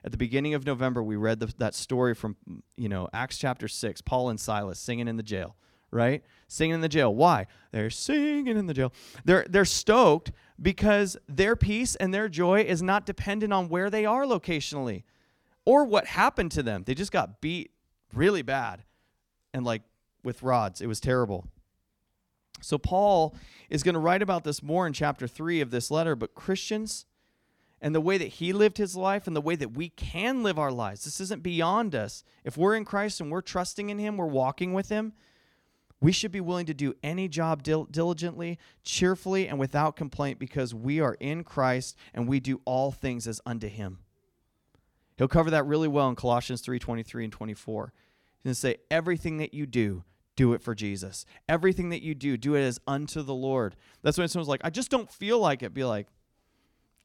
at the beginning of November. We read the, that story from, you know, Acts chapter six, Paul and Silas singing in the jail, right? Singing in the jail. Why they're singing in the jail? They're they're stoked because their peace and their joy is not dependent on where they are locationally, or what happened to them. They just got beat really bad, and like with rods, it was terrible. So Paul is going to write about this more in chapter three of this letter, but Christians. And the way that he lived his life, and the way that we can live our lives, this isn't beyond us. If we're in Christ and we're trusting in Him, we're walking with Him. We should be willing to do any job dil- diligently, cheerfully, and without complaint, because we are in Christ, and we do all things as unto Him. He'll cover that really well in Colossians 3, 23 and twenty-four. He's going say, "Everything that you do, do it for Jesus. Everything that you do, do it as unto the Lord." That's when someone's like, "I just don't feel like it." Be like.